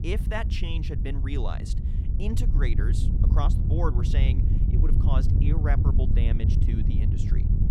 If that change had been realized, integrators across the board were saying it would have caused irreparable damage to the industry.